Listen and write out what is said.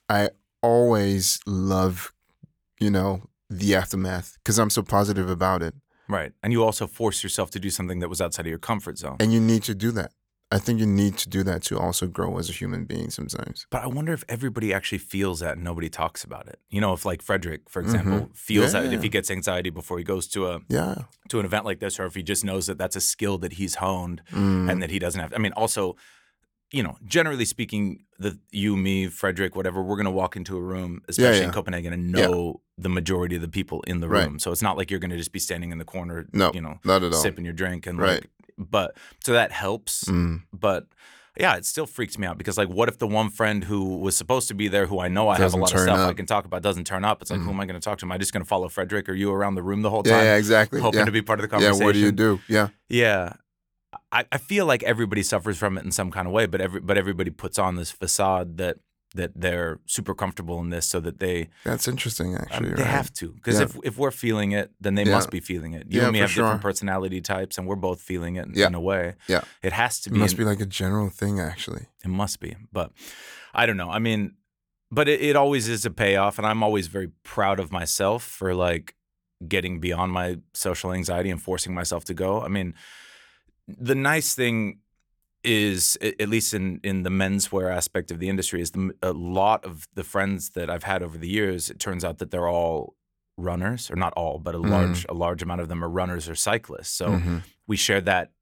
i always love you know the aftermath because i'm so positive about it right and you also force yourself to do something that was outside of your comfort zone and you need to do that i think you need to do that to also grow as a human being sometimes but i wonder if everybody actually feels that and nobody talks about it you know if like frederick for example mm-hmm. feels that yeah, yeah. if he gets anxiety before he goes to a yeah. to an event like this or if he just knows that that's a skill that he's honed mm-hmm. and that he doesn't have i mean also you know, generally speaking, the you, me, Frederick, whatever, we're going to walk into a room, especially yeah, yeah. in Copenhagen, and know yeah. the majority of the people in the room. Right. So it's not like you're going to just be standing in the corner, no, you know, not at sipping all, sipping your drink and right. Like, but so that helps. Mm. But yeah, it still freaks me out because like, what if the one friend who was supposed to be there, who I know it I have a lot of stuff up. I can talk about, doesn't turn up? It's mm. like, who am I going to talk to? Am I just going to follow Frederick? Are you around the room the whole yeah, time? Yeah, exactly. Hoping yeah. to be part of the conversation. Yeah, what do you do? Yeah, yeah. I, I feel like everybody suffers from it in some kind of way, but every but everybody puts on this facade that that they're super comfortable in this so that they That's interesting, actually. Uh, they right? have to. Because yeah. if if we're feeling it, then they yeah. must be feeling it. You yeah, and me have sure. different personality types and we're both feeling it in, yeah. in a way. Yeah. It has to it be It must an, be like a general thing, actually. It must be. But I don't know. I mean but it, it always is a payoff, and I'm always very proud of myself for like getting beyond my social anxiety and forcing myself to go. I mean the nice thing is, at least in in the menswear aspect of the industry, is the, a lot of the friends that I've had over the years. It turns out that they're all runners, or not all, but a mm-hmm. large a large amount of them are runners or cyclists. So mm-hmm. we share that